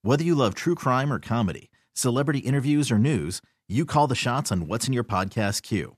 whether you love true crime or comedy celebrity interviews or news you call the shots on what's in your podcast queue